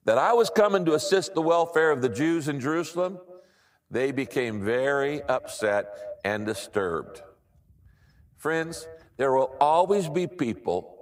that i was coming to assist the welfare of the jews in jerusalem, they became very upset. And disturbed. Friends, there will always be people